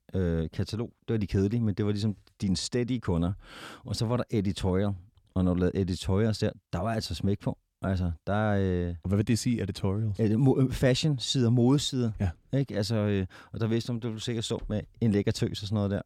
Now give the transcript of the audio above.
Øh, katalog, det var de kedelige, men det var ligesom dine steady kunder. Og så var der editorial, og når du lavede editorial, der, der, var altså smæk på. Altså, der, øh, Hvad vil det sige, editorial? Fashion sider, modesider. Ja. Ikke? Altså, øh, og der vidste du, om du ville sikkert stå med en lækker tøs og sådan noget der,